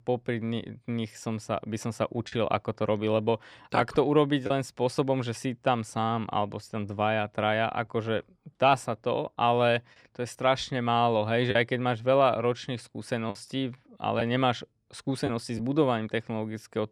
popri n- nich som sa, by som sa učil, ako to robiť. Lebo tak. ak to urobiť len spôsobom, že si tam sám, alebo si tam dvaja, traja, akože dá sa to, ale to je strašne málo. Hej, že aj keď máš veľa ročných skúseností, ale nemáš skúsenosti s budovaním technologického